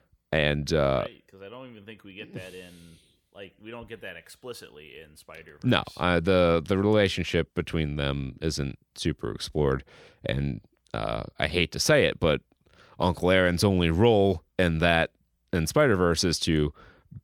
and uh because right, i don't even think we get that in like we don't get that explicitly in spider no uh, the the relationship between them isn't super explored and uh i hate to say it but Uncle Aaron's only role in that in Spider Verse is to